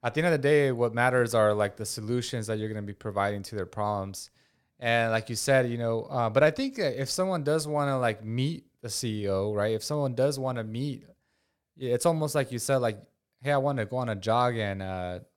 At the end of the day, what matters are like the solutions that you're going to be providing to their problems, and like you said, you know. uh, But I think if someone does want to like meet the CEO, right? If someone does want to meet, it's almost like you said, like, "Hey, I want to go on a jog and uh,